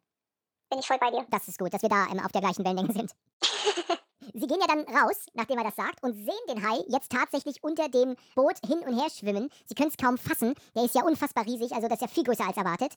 Bin ich voll bei dir. Das ist gut, dass wir da ähm, auf der gleichen Wellenlänge sind. Sie gehen ja dann raus, nachdem er das sagt, und sehen den Hai jetzt tatsächlich unter dem Boot hin und her schwimmen. Sie können es kaum fassen. Der ist ja unfassbar riesig. Also das ist ja viel größer als erwartet.